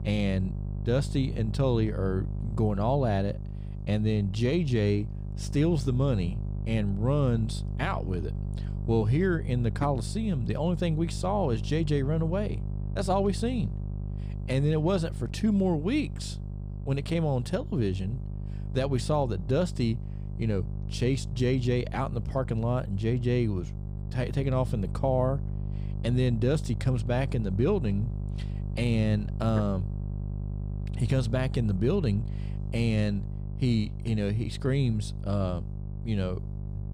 And Dusty and Tully are going all at it. And then JJ steals the money and runs out with it well, here in the coliseum the only thing we saw is jj run away. that's all we seen. and then it wasn't for two more weeks when it came on television that we saw that dusty, you know, chased jj out in the parking lot and jj was t- taken off in the car and then dusty comes back in the building and, um, he comes back in the building and he, you know, he screams, uh, you know,